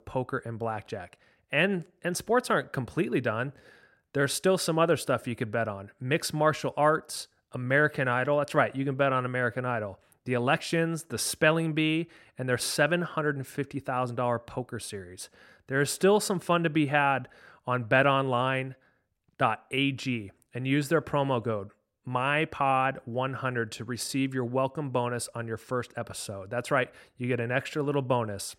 poker and blackjack. And, and sports aren't completely done. There's still some other stuff you could bet on mixed martial arts, American Idol. That's right, you can bet on American Idol. The elections, the spelling bee, and their $750,000 poker series. There is still some fun to be had on betonline.ag and use their promo code, mypod100, to receive your welcome bonus on your first episode. That's right, you get an extra little bonus.